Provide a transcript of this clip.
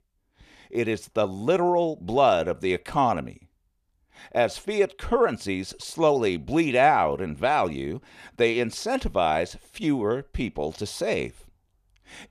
It is the literal blood of the economy. As fiat currencies slowly bleed out in value, they incentivize fewer people to save.